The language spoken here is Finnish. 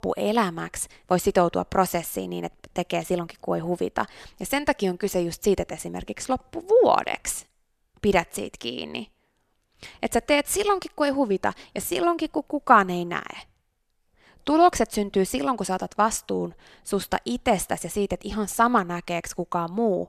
voi sitoutua prosessiin niin, että tekee silloinkin, kun ei huvita. Ja sen takia on kyse just siitä, että esimerkiksi loppuvuodeksi pidät siitä kiinni, et sä teet silloinkin kun ei huvita ja silloinkin kun kukaan ei näe. Tulokset syntyy silloin kun saatat vastuun susta itsestäsi ja siitä, että ihan sama näkeekö kukaan muu.